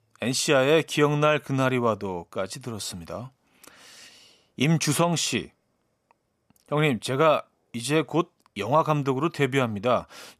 엔시아의 기억날 그날이 와도까지 들었습니다. 임주성 씨, 형님 제가 이제 곧 영화 감독으로 데뷔합니다.